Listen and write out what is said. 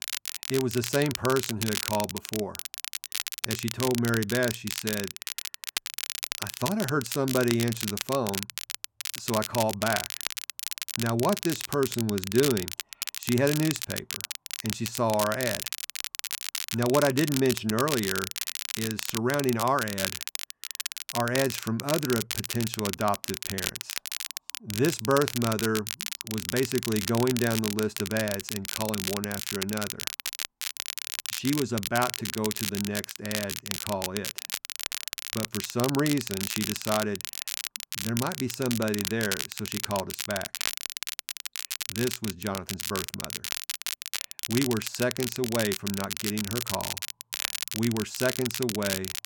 It was the same person who had called before. As she told Mary Beth, she said, I thought I heard somebody answer the phone, so I called back. Now, what this person was doing, she had a newspaper and she saw our ad. Now, what I didn't mention earlier. Is surrounding our ad are ads from other potential adoptive parents. This birth mother was basically going down the list of ads and calling one after another. She was about to go to the next ad and call it, but for some reason she decided there might be somebody there, so she called us back. This was Jonathan's birth mother. We were seconds away from not getting her call. We were seconds away